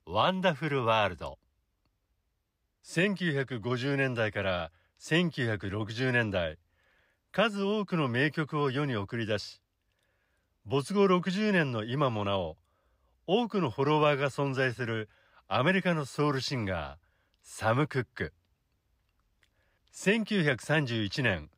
ワンダフルワールド1950年代から1960年代、数多くの名曲を世に送り出し、没後60年の今もなお、多くのフォロワーが存在するアメリカのソウルシンガー、サム・クックッ1931年